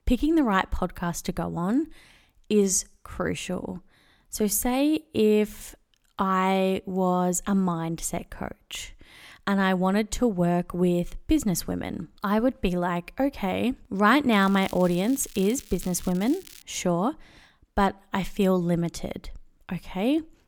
picking the right podcast to go on is crucial. So, say if I was a mindset coach, and I wanted to work with businesswomen. I would be like, okay, right now my audience is businesswomen, sure, but I feel limited. Okay,